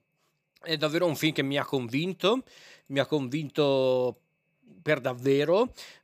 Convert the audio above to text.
è davvero un film che mi ha convinto mi ha convinto per davvero